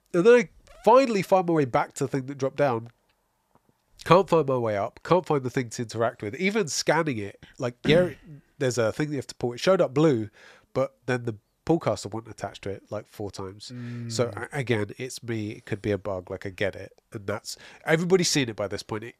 And then I finally find my way back to the thing that dropped down. Can't find my way up. Can't find the thing to interact with. Even scanning it, like yeah, there's a thing that you have to pull. It showed up blue, but then the pullcaster wasn't attached to it like four times. Mm. So again, it's me. It could be a bug. Like I get it, and that's everybody's seen it by this point. It,